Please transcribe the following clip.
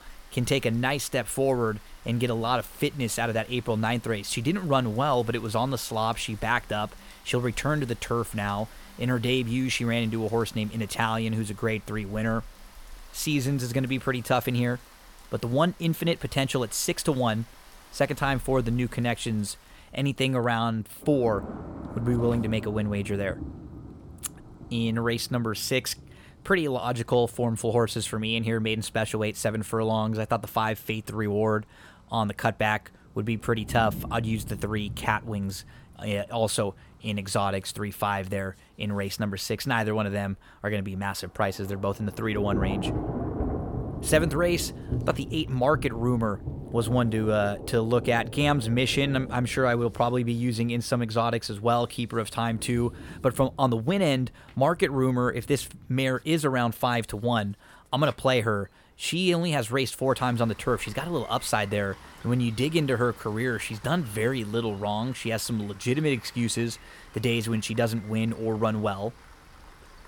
can take a nice step forward and get a lot of fitness out of that april 9th race she didn't run well but it was on the slop. she backed up she'll return to the turf now in her debut she ran into a horse named initalian who's a grade three winner seasons is going to be pretty tough in here but the one infinite potential at six to one second time for the new connections anything around four would be willing to make a win wager there in race number six pretty logical formful horses for me in here maiden special weight seven furlongs i thought the five faith reward on the cutback would be pretty tough i'd use the three cat wings also in exotics three five there in race number six neither one of them are going to be massive prices they're both in the three to one range seventh race i thought the eight market rumor was one to uh, to look at Gam's mission. I'm, I'm sure I will probably be using in some exotics as well keeper of time too. But from on the win end, market rumor if this mare is around 5 to 1, I'm going to play her. She only has raced four times on the turf. She's got a little upside there. And when you dig into her career, she's done very little wrong. She has some legitimate excuses the days when she doesn't win or run well.